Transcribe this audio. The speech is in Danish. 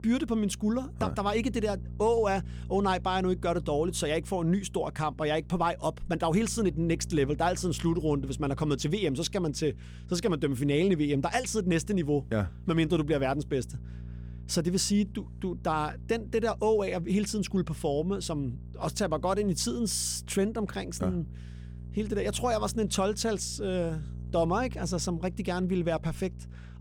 byrde på min skulder. Der, ja. der var ikke det der, åh, oh, åh yeah. oh, nej, bare jeg nu ikke gør det dårligt, så jeg ikke får en ny stor kamp, og jeg er ikke på vej op. Men der er jo hele tiden et næste level. Der er altid en slutrunde. Hvis man er kommet til VM, så skal man, til, så skal man dømme finalen i VM. Der er altid et næste niveau, med ja. medmindre du bliver verdens bedste. Så det vil sige, du, du, der den, det der åh, oh, at yeah, hele tiden skulle performe, som også taber godt ind i tidens trend omkring sådan ja. hele det der. Jeg tror, jeg var sådan en 12 talls øh, Dommer, ikke, altså, som rigtig gerne ville være perfekt.